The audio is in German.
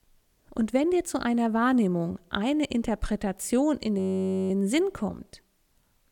Und wenn dir zu einer Wahrnehmung eine Interpretation in den Sinn kommt,